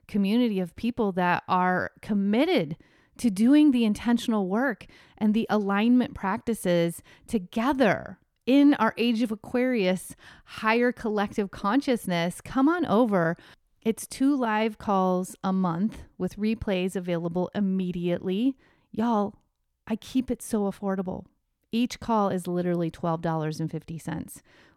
community of people that are committed to doing the intentional work and the alignment practices together in our Age of Aquarius higher collective consciousness, come on over. It's two live calls a month with replays available immediately. Y'all, I keep it so affordable. Each call is literally